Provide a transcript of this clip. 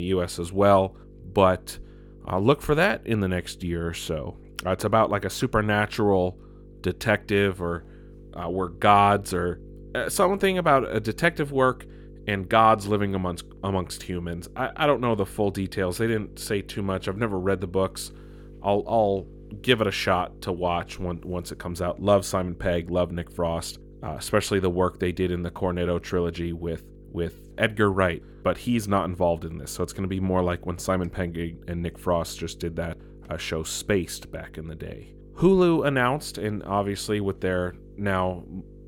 U.S. as well. But I'll uh, look for that in the next year or so. Uh, it's about like a supernatural detective or uh, where gods or uh, something about a detective work and gods living amongst amongst humans. I, I don't know the full details. They didn't say too much. I've never read the books. I'll... I'll Give it a shot to watch one, once it comes out. Love Simon Pegg, love Nick Frost, uh, especially the work they did in the Cornetto trilogy with with Edgar Wright. But he's not involved in this, so it's going to be more like when Simon Pegg and Nick Frost just did that uh, show Spaced back in the day. Hulu announced, and obviously with their now